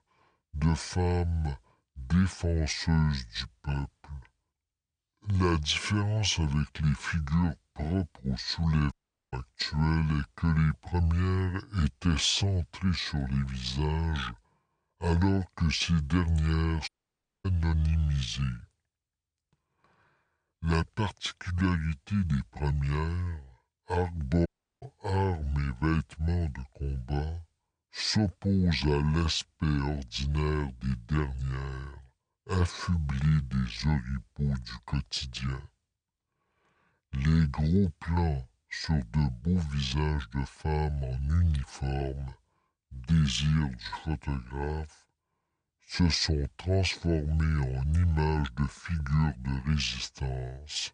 de femmes défenseuses du peuple. La différence avec les figures propres au soulèvement actuel est que les premières étaient centrées sur les visages alors que ces dernières anonymisées. La particularité des premières, arborant armes et vêtements de combat, s'oppose à l'aspect ordinaire des dernières Affublés des oripeaux du quotidien. Les gros plans sur de beaux visages de femmes en uniforme, désir du photographe, se sont transformés en images de figures de résistance,